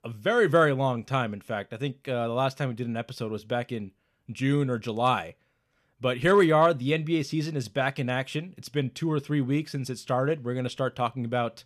a very, very long time, in fact. I think uh, the last time we did an episode was back in June or July. But here we are. The NBA season is back in action. It's been two or three weeks since it started. We're going to start talking about